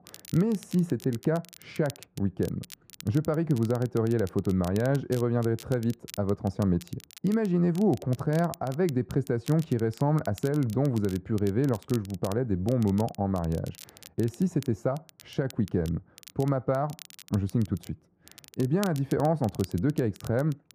Mais si c'était le cas chaque week-end, je parie que vous arrêteriez la photo de mariage et reviendrez très vite à votre ancien métier. Imaginez-vous au contraire avec des prestations qui ressemblent à celles dont vous avez pu rêver lorsque je vous parlais des bons moments en mariage. Et si c'était ça chaque week-end Pour ma part, je signe tout de suite. Eh bien, la différence entre ces deux cas extrêmes,